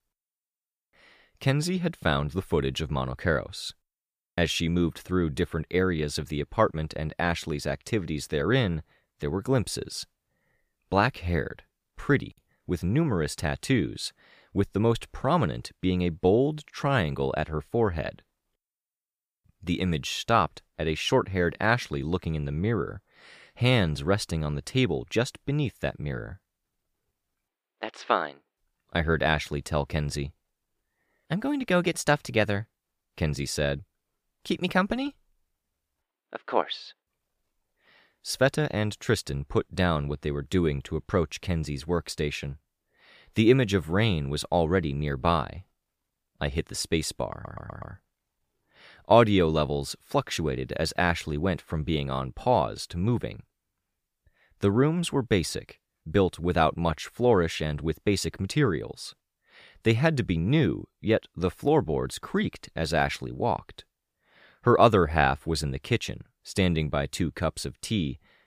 Kenzie had found the footage of Monocheros. As she moved through different areas of the apartment and Ashley's activities therein, there were glimpses. Black haired, pretty, with numerous tattoos, with the most prominent being a bold triangle at her forehead. The image stopped at a short haired Ashley looking in the mirror, hands resting on the table just beneath that mirror. That's fine, I heard Ashley tell Kenzie. I'm going to go get stuff together, Kenzie said. Keep me company? Of course. Sveta and Tristan put down what they were doing to approach Kenzie's workstation. The image of rain was already nearby. I hit the space bar. Audio levels fluctuated as Ashley went from being on pause to moving. The rooms were basic, built without much flourish and with basic materials. They had to be new, yet the floorboards creaked as Ashley walked. Her other half was in the kitchen, standing by two cups of tea.